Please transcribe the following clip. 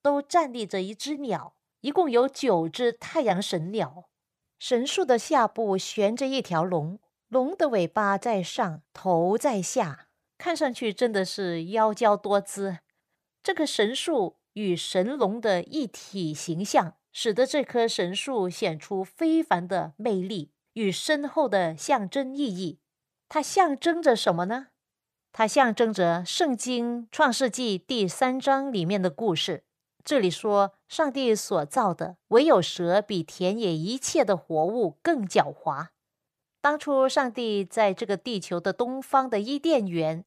都站立着一只鸟，一共有九只太阳神鸟。神树的下部悬着一条龙，龙的尾巴在上，头在下。看上去真的是妖娇多姿。这棵、个、神树与神龙的一体形象，使得这棵神树显出非凡的魅力与深厚的象征意义。它象征着什么呢？它象征着《圣经》创世纪第三章里面的故事。这里说，上帝所造的，唯有蛇比田野一切的活物更狡猾。当初，上帝在这个地球的东方的伊甸园